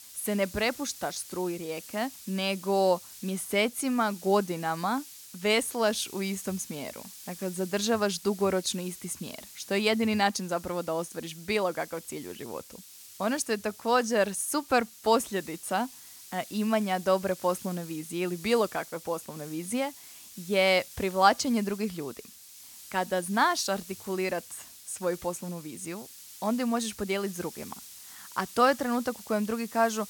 se ne prepuštaš struji rijeke, nego mjesecima, godinama veslaš u istom smjeru. Dakle, zadržavaš dugoročno isti smjer, što je jedini način zapravo da ostvariš bilo kakav cilj u životu ono što je također super posljedica imanja dobre poslovne vizije ili bilo kakve poslovne vizije je privlačenje drugih ljudi kada znaš artikulirati svoju poslovnu viziju onda ju možeš podijeliti s drugima a to je trenutak u kojem drugi kažu